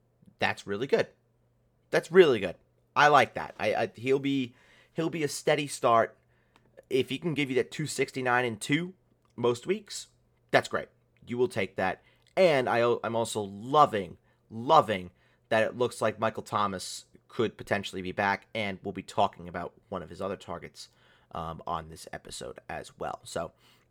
That's really good. That's really good. I like that. I, I He'll be. He'll be a steady start if he can give you that 269 and two most weeks. That's great. You will take that. And I, I'm also loving, loving that it looks like Michael Thomas could potentially be back. And we'll be talking about one of his other targets um, on this episode as well. So